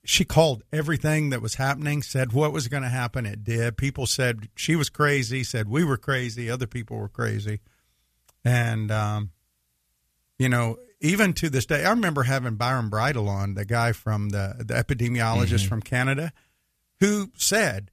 she called everything that was happening said what was going to happen it did people said she was crazy said we were crazy other people were crazy and um, you know even to this day i remember having byron bridle on the guy from the, the epidemiologist mm-hmm. from canada who said